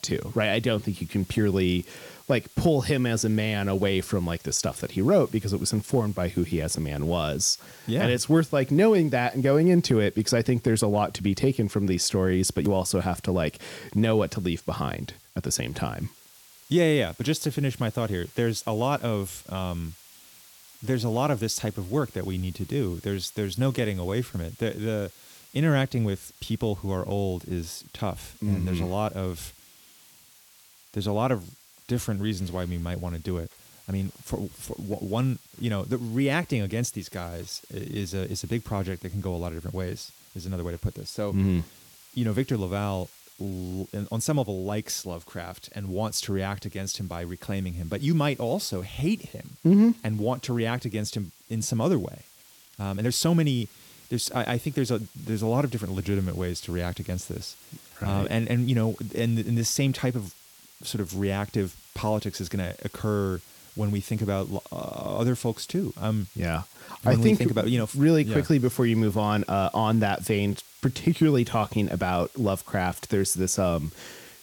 too right i don't think you can purely like pull him as a man away from like the stuff that he wrote because it was informed by who he as a man was. Yeah, and it's worth like knowing that and going into it because I think there's a lot to be taken from these stories, but you also have to like know what to leave behind at the same time. Yeah, yeah. yeah. But just to finish my thought here, there's a lot of, um, there's a lot of this type of work that we need to do. There's there's no getting away from it. The, the interacting with people who are old is tough, and mm-hmm. there's a lot of there's a lot of Different reasons why we might want to do it. I mean, for, for one, you know, the reacting against these guys is a is a big project that can go a lot of different ways. Is another way to put this. So, mm-hmm. you know, Victor Laval, l- on some level, likes Lovecraft and wants to react against him by reclaiming him. But you might also hate him mm-hmm. and want to react against him in some other way. Um, and there's so many. There's I, I think there's a there's a lot of different legitimate ways to react against this. Right. Um, and and you know, and in the same type of sort of reactive politics is going to occur when we think about uh, other folks too. Um yeah. I think, think about you know f- really yeah. quickly before you move on uh on that vein particularly talking about Lovecraft there's this um